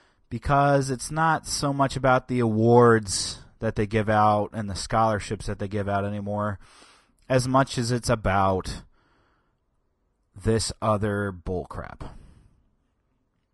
because it's not so much about the awards that they give out and the scholarships that they give out anymore as much as it's about this other bull crap.